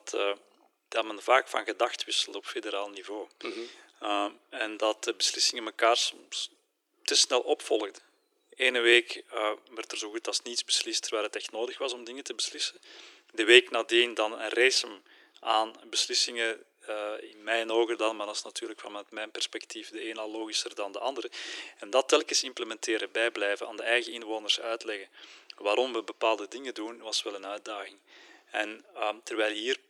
Uh, dat men vaak van gedacht wisselde op federaal niveau. Mm-hmm. Uh, en dat de beslissingen elkaar soms te snel opvolgden. Eén week uh, werd er zo goed als niets beslist waar het echt nodig was om dingen te beslissen. De week nadien, dan een race aan beslissingen. Uh, in mijn ogen dan, maar dat is natuurlijk vanuit mijn perspectief de ene al logischer dan de andere. En dat telkens implementeren, bijblijven, aan de eigen inwoners uitleggen waarom we bepaalde dingen doen, was wel een uitdaging. En um, terwijl hier